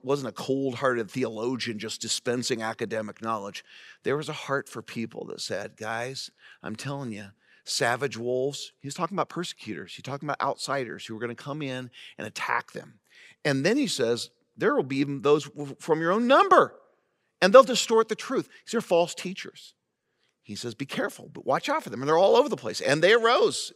wasn't a cold hearted theologian just dispensing academic knowledge. There was a heart for people that said, Guys, I'm telling you, Savage wolves. He's talking about persecutors. He's talking about outsiders who are going to come in and attack them. And then he says, There will be even those from your own number and they'll distort the truth. They're false teachers. He says, Be careful, but watch out for them. And they're all over the place. And they arose.